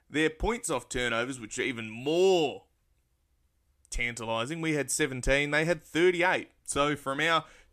Their points off turnovers, which are even more tantalizing, we had 17, they had 38. So from our